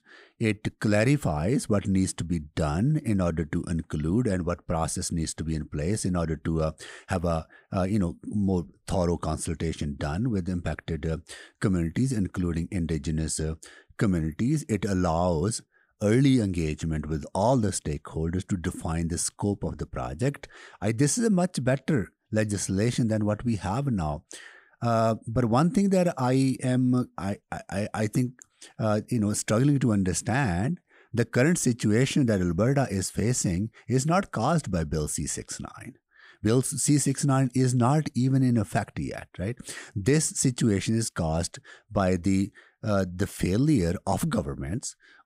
it clarifies what needs to be done in order to include and what process needs to be in place in order to uh, have a uh, you know more thorough consultation done with impacted uh, communities including indigenous uh, communities it allows early engagement with all the stakeholders to define the scope of the project i this is a much better legislation than what we have now uh, but one thing that i am i i i think uh, you know struggling to understand the current situation that alberta is facing is not caused by bill c69 bill c69 is not even in effect yet right this situation is caused by the uh, the failure of governments